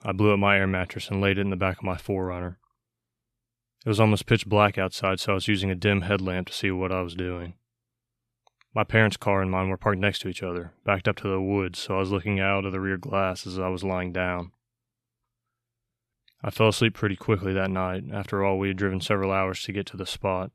I blew up my air mattress and laid it in the back of my forerunner. It was almost pitch black outside, so I was using a dim headlamp to see what I was doing. My parents' car and mine were parked next to each other, backed up to the woods, so I was looking out of the rear glass as I was lying down. I fell asleep pretty quickly that night, after all we had driven several hours to get to the spot.